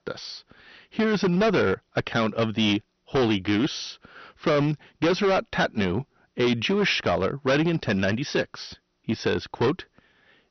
this. Here's another account of the Holy Goose from Gezerat Tatnu, a Jewish scholar, writing in 1096. He says, quote,